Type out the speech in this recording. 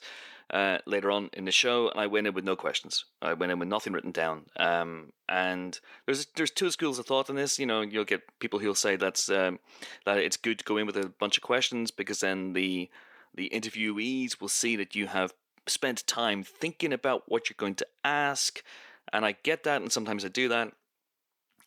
uh, later on in the show. And I went in with no questions. I went in with nothing written down. Um, and there's there's two schools of thought in this. You know, you'll get people who'll say that's um, that it's good to go in with a bunch of questions because then the the interviewees will see that you have spent time thinking about what you're going to ask. And I get that, and sometimes I do that